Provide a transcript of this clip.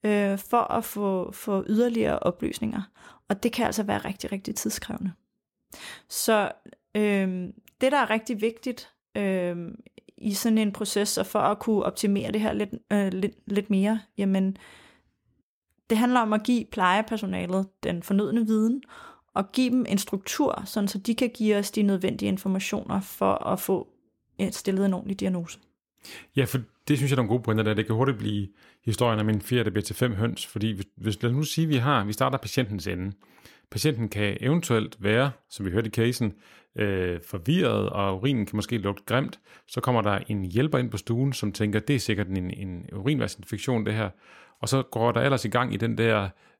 øh, for at få, få yderligere oplysninger. Og det kan altså være rigtig, rigtig tidskrævende. Så øh, det, der er rigtig vigtigt øh, i sådan en proces og for at kunne optimere det her lidt, øh, lidt, lidt mere, jamen... Det handler om at give plejepersonalet den fornødne viden, og give dem en struktur, sådan så de kan give os de nødvendige informationer for at få stillet en ordentlig diagnose. Ja, for det synes jeg er en god pointer. at det kan hurtigt blive historien om en fjerde bliver til fem høns. Fordi hvis, lad os nu siger, vi, har, at vi starter patientens ende. Patienten kan eventuelt være, som vi hørte i casen, øh, forvirret, og urinen kan måske lugte grimt. Så kommer der en hjælper ind på stuen, som tænker, at det er sikkert en, en, en det her. Og så går der ellers i gang i den der